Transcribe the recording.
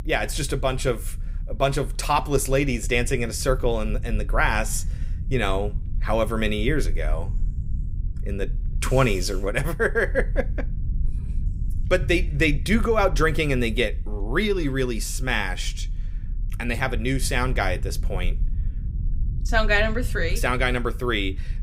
Yeah, it's just a bunch of a bunch of topless ladies dancing in a circle in, in the grass. You know, however many years ago, in the twenties or whatever. But they, they do go out drinking and they get really, really smashed. And they have a new sound guy at this point. Sound guy number three. Sound guy number three.